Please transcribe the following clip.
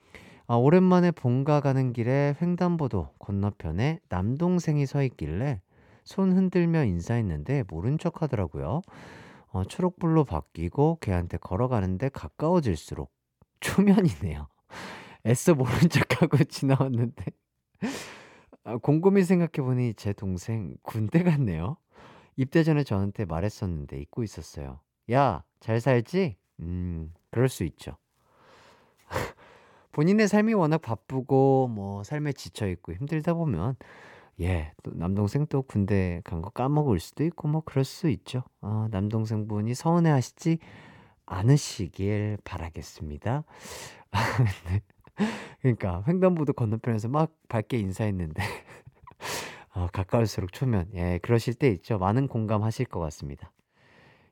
아, 오랜만에 본가 가는 길에 횡단보도 건너편에 남동생이 서 있길래 손 흔들며 인사했는데 모른 척 하더라고요. 어, 초록불로 바뀌고 걔한테 걸어가는데 가까워질수록 초면이네요. 애써 모른 척 하고 지나왔는데. 아, 곰곰이 생각해 보니 제 동생 군대 갔네요. 입대 전에 저한테 말했었는데 잊고 있었어요. 야잘 살지? 음 그럴 수 있죠. 본인의 삶이 워낙 바쁘고 뭐 삶에 지쳐 있고 힘들다 보면 예또 남동생 또 군대 간거 까먹을 수도 있고 뭐 그럴 수 있죠. 아, 남동생분이 서운해 하시지 않으시길 바라겠습니다. 네. 그러니까 횡단보도 건너편에서 막 밝게 인사했는데 어, 가까울수록 초면 예 그러실 때 있죠 많은 공감하실 것 같습니다.